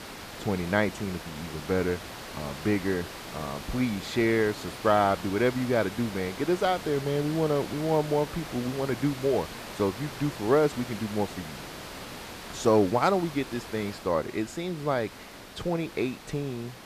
will be even better, uh, bigger. Uh, please share, subscribe, do whatever you got to do, man. Get us out there, man. We wanna, we want more people. We want to do more. So if you do for us, we can do more for you. So why don't we get this thing started? It seems like 2018,